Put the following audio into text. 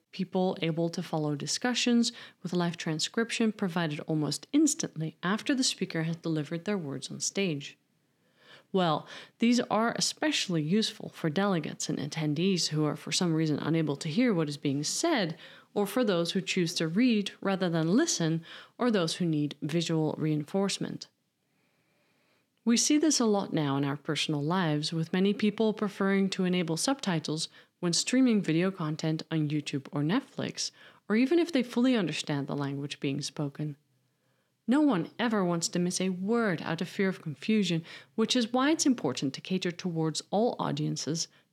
people able to follow discussions, with live transcription provided almost instantly after the speaker has delivered their words on stage. Well, these are especially useful for delegates and attendees who are for some reason unable to hear what is being said, or for those who choose to read rather than listen, or those who need visual reinforcement. We see this a lot now in our personal lives with many people preferring to enable subtitles when streaming video content on YouTube or Netflix or even if they fully understand the language being spoken. No one ever wants to miss a word out of fear of confusion, which is why it's important to cater towards all audiences